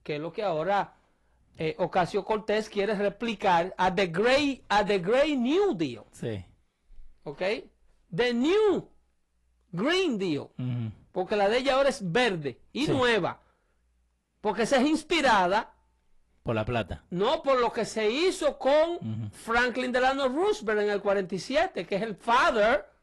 que es lo que ahora eh, Ocasio Cortés quiere replicar a the Great a the Great New Deal sí. ¿Ok? The New Green Deal. Uh-huh. Porque la de ella ahora es verde y sí. nueva. Porque se es inspirada. Por la plata. No por lo que se hizo con uh-huh. Franklin Delano Roosevelt en el 47. Que es el father.